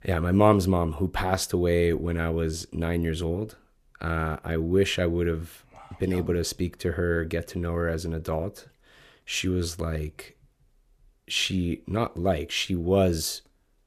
yeah my mom's mom who passed away when i was nine years old uh, i wish i would have wow. been wow. able to speak to her get to know her as an adult she was like she not like she was